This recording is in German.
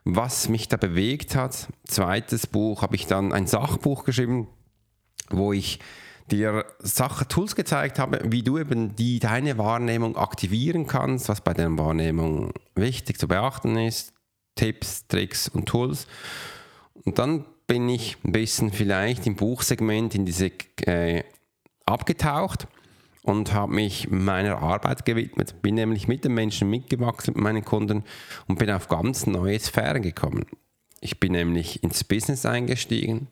was mich da bewegt hat. Zweites Buch habe ich dann ein Sachbuch geschrieben, wo ich dir Sache tools gezeigt habe, wie du eben die deine Wahrnehmung aktivieren kannst, was bei der Wahrnehmung wichtig zu beachten ist, Tipps, Tricks und Tools. Und dann bin ich ein bisschen vielleicht im Buchsegment in diese äh, abgetaucht. Und habe mich meiner Arbeit gewidmet, bin nämlich mit den Menschen mitgewachsen, mit meinen Kunden, und bin auf ganz neue Sphären gekommen. Ich bin nämlich ins Business eingestiegen,